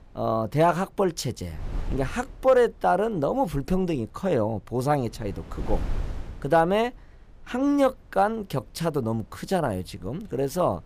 어 대학 학벌 체제. 그러 그러니까 학벌에 따른 너무 불평등이 커요. 보상의 차이도 크고. 그다음에 학력 간 격차도 너무 크잖아요, 지금. 그래서